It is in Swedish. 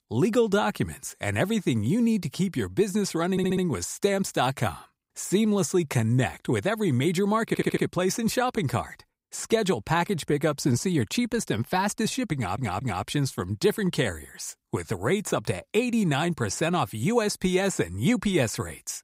legal documents, and everything you need to keep your business running with Stamps.com seamlessly connect with every major marketplace and shopping cart. Schedule package pickups and see your cheapest and fastest shipping options from different carriers. With rates up to 89% off USPS and UPS rates.